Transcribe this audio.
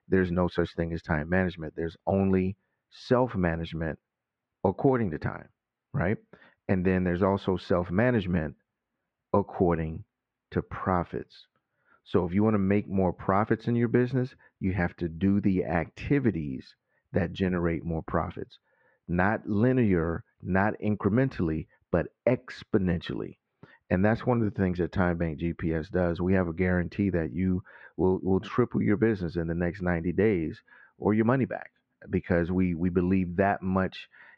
There's no such thing as time management. There's only self management according to time, right? And then there's also self management according to profits. So, if you want to make more profits in your business, you have to do the activities that generate more profits, not linear. Not incrementally, but exponentially. And that's one of the things that Time Bank GPS does. We have a guarantee that you will, will triple your business in the next ninety days or your money back. Because we we believe that much